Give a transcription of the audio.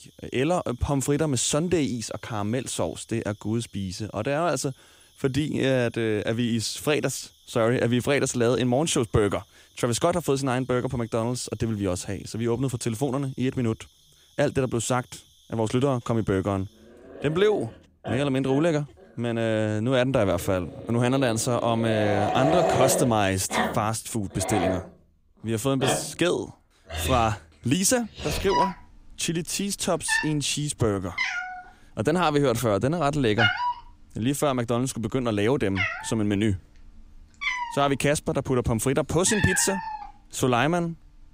Eller pommes med søndagis is og karamelsovs. Det er gode spise. Og det er altså fordi, at øh, er vi i fredags, fredags lavede en morgenshow-burger. Travis Scott har fået sin egen burger på McDonald's, og det vil vi også have. Så vi åbnede for telefonerne i et minut. Alt det, der blev sagt, at vores lyttere kom i bøgeren. den blev mere eller mindre ulækker. Men øh, nu er den der i hvert fald. Og nu handler det altså om øh, andre customized food bestillinger Vi har fået en besked fra Lisa, der skriver Chili Cheese Tops i en cheeseburger. Og den har vi hørt før. Den er ret lækker. Lige før McDonald's skulle begynde at lave dem som en menu. Så har vi Kasper, der putter frites på sin pizza. Suleiman.